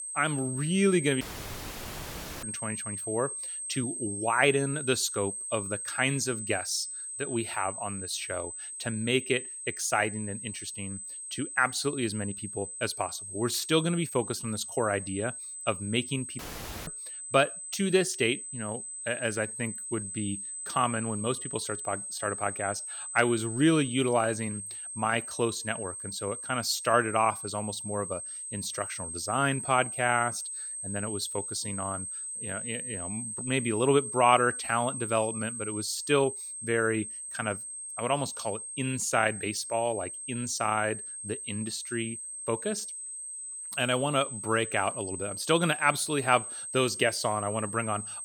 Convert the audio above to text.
i'm really going to be effort in 2024 to widen the scope of the kinds of guests that we have on this show to make it exciting and interesting to absolutely as many people as possible we're still going to be focused on this core idea of making people but to this date you know as i think would be common when most people start a podcast i was really utilizing my close network and so it kind of started off as almost more of an instructional design podcast and then it was focusing on you know, you know maybe a little bit broader talent development but it was still very kind of i would almost call it inside baseball like inside the industry focused and I want to break out a little bit. I'm still going to absolutely have those guests on. I want to bring on